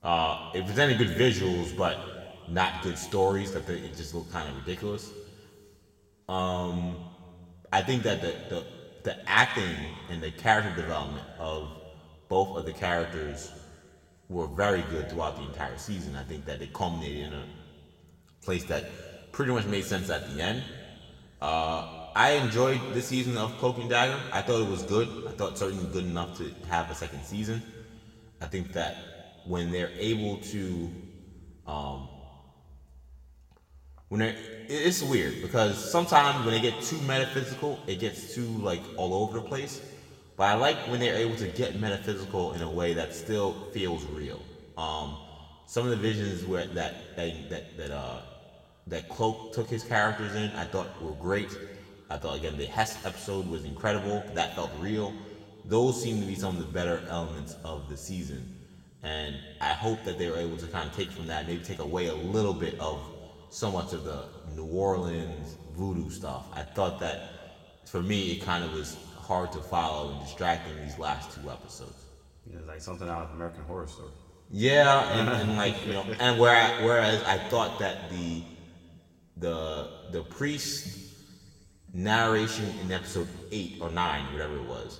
it presented good visuals, but not good stories. But they, it just looked kind of ridiculous. Um. I think that the, the the acting and the character development of both of the characters were very good throughout the entire season. I think that it culminated in a place that pretty much made sense at the end. Uh, I enjoyed the season of Cloak and Dagger. I thought it was good. I thought it was certainly good enough to have a second season. I think that when they're able to, um, when they're it's weird because sometimes when they get too metaphysical, it gets too like all over the place. But I like when they're able to get metaphysical in a way that still feels real. Um, some of the visions where that, that, that, that, uh, that cloak took his characters in, I thought were great. I thought, again, the Hess episode was incredible. That felt real. Those seem to be some of the better elements of the season. And I hope that they were able to kind of take from that, maybe take away a little bit of, so much of the new orleans voodoo stuff i thought that for me it kind of was hard to follow and distracting these last two episodes yeah, it was like something out of american horror story yeah and, and like you know and whereas, whereas i thought that the, the the priest narration in episode eight or nine or whatever it was